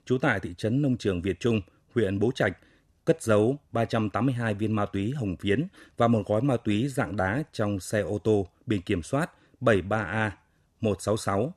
trú tại thị trấn nông trường Việt Trung, huyện Bố Trạch, cất giấu 382 viên ma túy hồng phiến và một gói ma túy dạng đá trong xe ô tô biển kiểm soát 73A-166